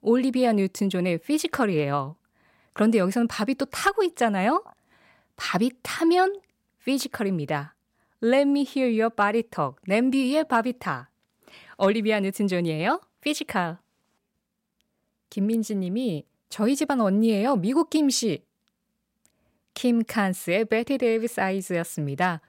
올리비아 뉴튼 존의 피지컬이에요. 그런데 여기서는 밥이 또 타고 있잖아요? 밥이 타면 피지컬입니다. Let me hear your body talk. 냄비 위에 밥이 타. 올리비아 뉴튼 존이에요. 피지컬. 김민지 님이 저희 집안 언니예요. 미국 김씨. 킴 칸스의 Betty Davis Eyes였습니다.